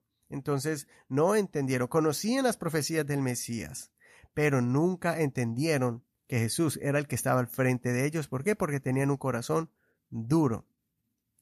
Entonces, no entendieron, conocían las profecías del Mesías, pero nunca entendieron que Jesús era el que estaba al frente de ellos. ¿Por qué? Porque tenían un corazón duro.